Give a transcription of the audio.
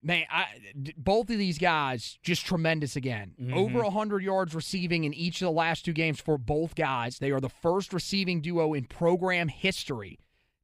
Man, I, both of these guys just tremendous again. Mm-hmm. Over hundred yards receiving in each of the last two games for both guys. They are the first receiving duo in program history